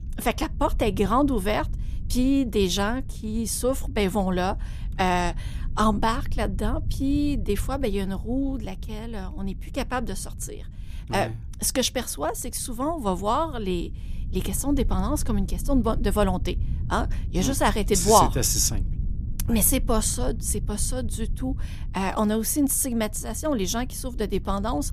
fait que la porte est grande ouverte. Puis, des gens qui souffrent ben, vont là, euh, embarquent là-dedans. Puis, des fois, il ben, y a une roue de laquelle on n'est plus capable de sortir. Euh, ouais. Ce que je perçois, c'est que souvent, on va voir les les questions de dépendance comme une question de, bo- de volonté. Hein? Il y a ouais. juste à arrêter de c'est, boire. C'est assez simple. Ouais. Mais c'est pas ça, c'est pas ça du tout. Euh, on a aussi une stigmatisation. Les gens qui souffrent de